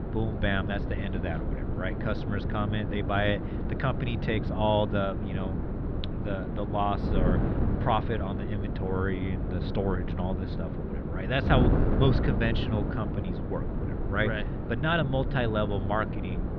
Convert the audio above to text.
boom bam that's the end of that or whatever right customers come in they buy it the company takes all the you know the the loss or profit on the inventory and the storage and all this stuff or whatever right that's how most conventional companies work or whatever right? right but not a multi-level marketing